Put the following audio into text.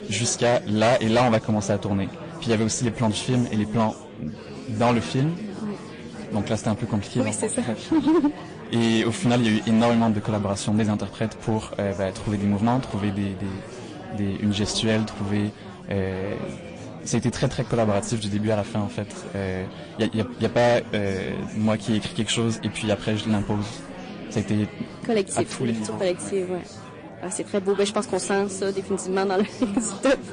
jusqu'à là, et là, on va commencer à tourner. Puis il y avait aussi les plans du film et les plans dans le film. Ouais. Donc là, c'était un peu compliqué. Oui, c'est ça. Cas, je... et au final, il y a eu énormément de collaborations des interprètes pour euh, ben, trouver des mouvements, trouver des, des, des, des une gestuelle, trouver. Euh, ça a été très très collaboratif du début à la fin mmh. en fait. Il euh, n'y a, a, a pas euh, moi qui ai écrit quelque chose et puis après je l'impose. Ça a été tout le livre collectif. Ouais. Ouais. C'est très beau. Bien, je pense qu'on sent ça définitivement dans le résultat